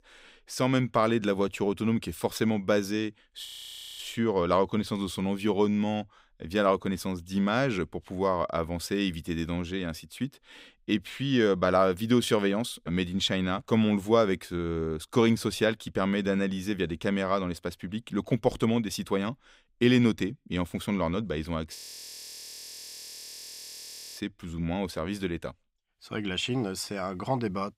Sans même parler de la voiture autonome qui est forcément basée sur la reconnaissance de son environnement via la reconnaissance d'images pour pouvoir avancer, éviter des dangers, et ainsi de suite. Et puis bah, la vidéosurveillance Made in China, comme on le voit avec ce scoring social qui permet d'analyser via des caméras dans l'espace public le comportement des citoyens et les noter. Et en fonction de leurs notes, bah, ils ont accès plus ou moins aux services de l'État. C'est vrai que la Chine, c'est un grand débat.